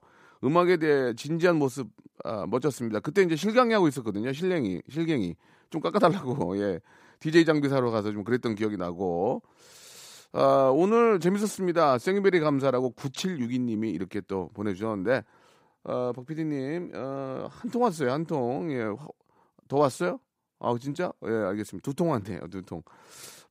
음악에 대해 진지한 모습 아, 멋졌습니다 그때 이제 실강이 하고 있었거든요 실갱이 실갱이 좀 깎아달라고 예. DJ 장비사로 가서 좀 그랬던 기억이 나고 아, 오늘 재밌었습니다 생일베리 감사라고 9762님이 이렇게 또 보내주셨는데. 어~ 님 어~ 한통 왔어요 한통예더 왔어요 아 진짜 예 알겠습니다